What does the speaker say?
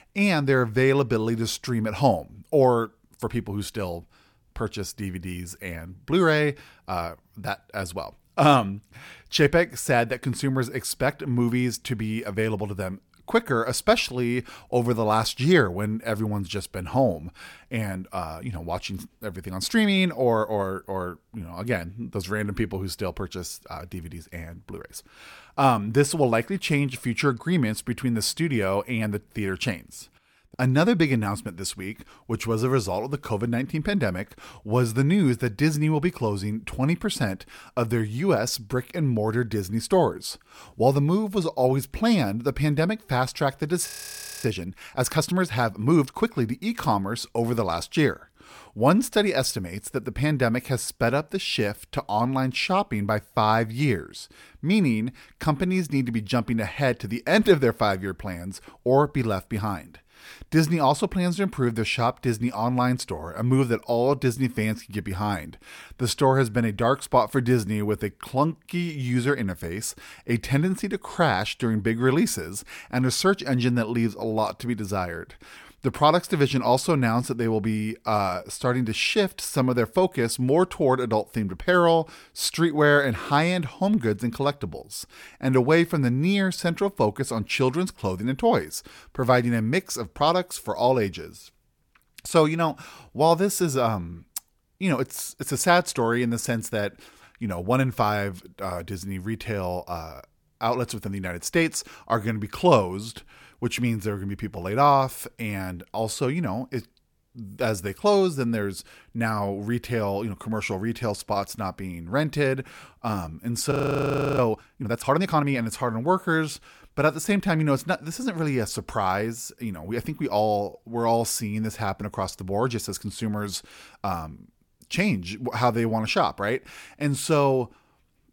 and their availability to stream at home, or for people who still purchase DVDs and Blu ray, uh, that as well. Um, Chapek said that consumers expect movies to be available to them quicker especially over the last year when everyone's just been home and uh, you know watching everything on streaming or or or you know again those random people who still purchase uh, dvds and blu-rays um, this will likely change future agreements between the studio and the theater chains Another big announcement this week, which was a result of the COVID-19 pandemic, was the news that Disney will be closing 20% of their U.S. brick-and-mortar Disney stores. While the move was always planned, the pandemic fast-tracked the decision as customers have moved quickly to e-commerce over the last year. One study estimates that the pandemic has sped up the shift to online shopping by five years, meaning companies need to be jumping ahead to the end of their five-year plans or be left behind. Disney also plans to improve their Shop Disney online store, a move that all Disney fans can get behind. The store has been a dark spot for Disney with a clunky user interface, a tendency to crash during big releases, and a search engine that leaves a lot to be desired. The products division also announced that they will be uh, starting to shift some of their focus more toward adult-themed apparel, streetwear, and high-end home goods and collectibles, and away from the near central focus on children's clothing and toys, providing a mix of products for all ages. So you know, while this is um, you know, it's it's a sad story in the sense that you know one in five uh, Disney retail uh, outlets within the United States are going to be closed which means there are going to be people laid off and also you know it, as they close then there's now retail you know commercial retail spots not being rented um, and so you know that's hard on the economy and it's hard on workers but at the same time you know it's not this isn't really a surprise you know we, i think we all we're all seeing this happen across the board just as consumers um, change how they want to shop right and so